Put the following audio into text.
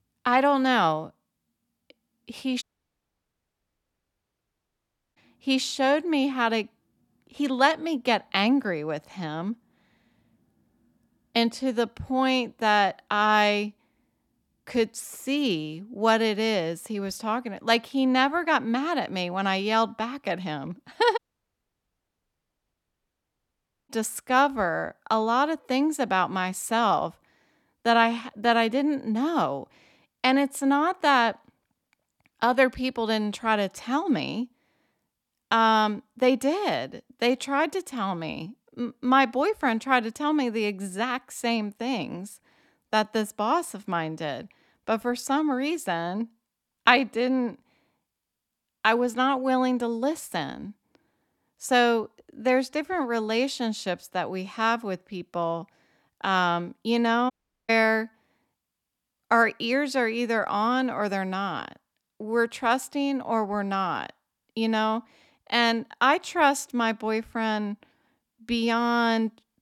i don't know he he showed me how to he let me get angry with him and to the point that i could see what it is he was talking to. Like he never got mad at me when I yelled back at him. discover a lot of things about myself that I that I didn't know. And it's not that other people didn't try to tell me. Um, they did. They tried to tell me. M- my boyfriend tried to tell me the exact same things that this boss of mine did but for some reason i didn't i was not willing to listen so there's different relationships that we have with people um, you know where our ears are either on or they're not we're trusting or we're not you know and i trust my boyfriend beyond